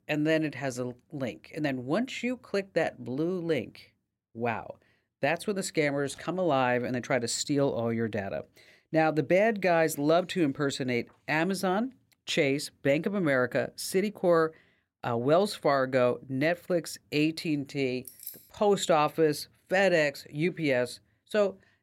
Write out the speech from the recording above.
And then it has a link. And then once you click that blue link, wow. That's when the scammers come alive and they try to steal all your data. Now, the bad guys love to impersonate Amazon, Chase, Bank of America, Citicorp, uh, Wells Fargo, Netflix, AT&T, the post office, FedEx, UPS. So